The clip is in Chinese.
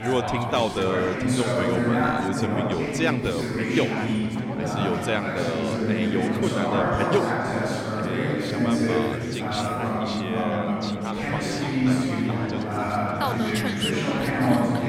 如果听到的听众朋友们啊，就是身边有这样的朋友，还是有这样的诶、欸、有困难的朋友，你可以想办法进行一些其他的方式带他去打针，道德劝说吗